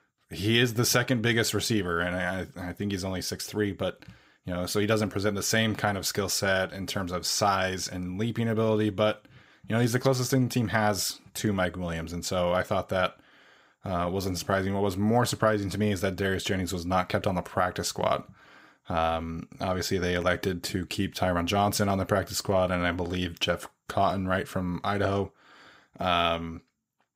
he is the second biggest receiver and i, I think he's only 6-3 but you know, so he doesn't present the same kind of skill set in terms of size and leaping ability, but you know he's the closest thing the team has to Mike Williams, and so I thought that uh, wasn't surprising. What was more surprising to me is that Darius Jennings was not kept on the practice squad. Um, obviously, they elected to keep Tyron Johnson on the practice squad, and I believe Jeff Cotton right from Idaho. Um,